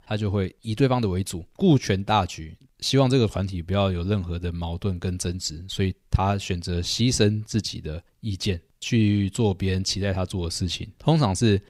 他就会以对方的为主，顾全大局。希望这个团体不要有任何的矛盾跟争执，所以他选择牺牲自己的意见去做别人期待他做的事情。通常是